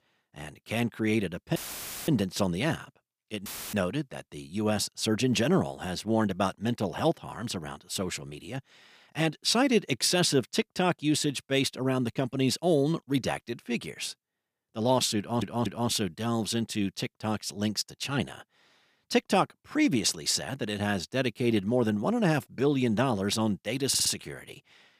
and can create a dependence on the app. It noted that the U.S. Surgeon General has warned about mental health harms around social media and cited excessive TikTok usage based around the company's own redacted figures. The lawsuit also delves into TikTok's links to China. TikTok previously said that it has dedicated more than $1.5 billion on data security